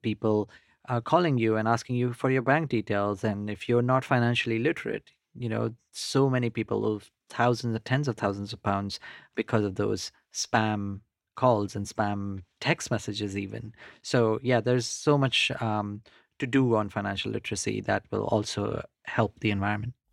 people uh, calling you and asking you for your bank details and if you're not financially literate you know so many people lose thousands and tens of thousands of pounds because of those spam calls and spam text messages even. So yeah there's so much um, to do on financial literacy that will also help the environment.